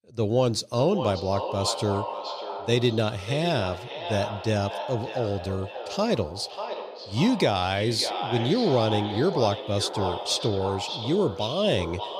The ones owned by Blockbuster, they did not have that depth of older titles. You guys, when you're running your Blockbuster stores, you were buying